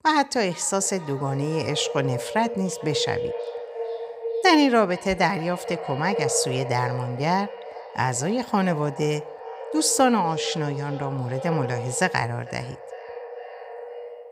و حتی احساس دوگانه عشق و نفرت نیز بشوید. در این رابطه دریافت کمک از سوی درمانگر، اعضای خانواده، دوستان و آشنایان را مورد ملاحظه قرار دهید.